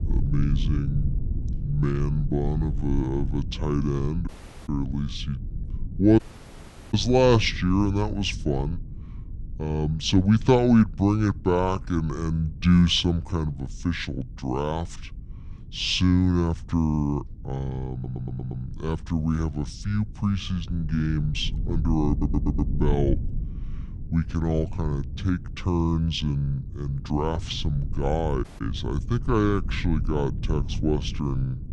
amazing man bun of a, of a tight end, or at least he was last year. And that was fun. Um, so we thought we'd bring it back and, and do some kind of official draft soon after um, after we have a few preseason games under our belt. We can all kind of take turns and, and draft some guys. I think I actually got Tex Western